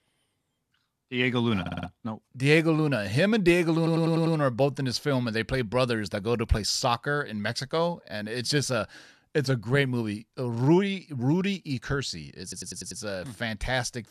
Diego Luna, yeah. no. Diego Luna, him and Diego Luna are both in this film, and they play brothers that go to play soccer in Mexico. And it's just a, it's a great movie. Rudy, Rudy Kersey. it's a hmm. fantastic